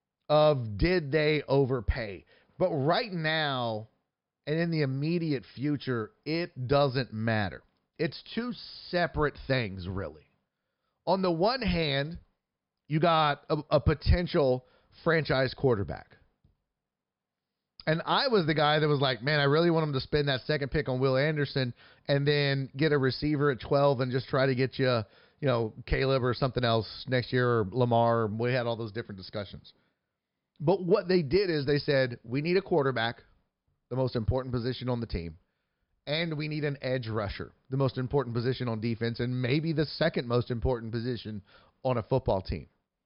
of did they overpay? But right now and in the immediate future, it doesn't matter. It's two separate things, really. On the one hand, you got a, a potential franchise quarterback. And I was the guy that was like, man, I really want him to spend that second pick on Will Anderson and then get a receiver at 12 and just try to get you, you know, Caleb or something else next year or Lamar. We had all those different discussions. But what they did is they said, we need a quarterback, the most important position on the team and we need an edge rusher the most important position on defense and maybe the second most important position on a football team